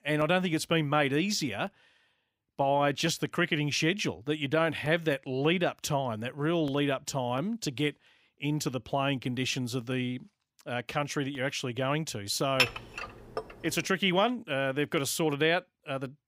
and I don't think it's been made easier by just the cricketing schedule that you don't have that lead up time that real lead up time to get into the playing conditions of the uh, country that you're actually going to so it's a tricky one uh, they've got to sort it out uh, the uh,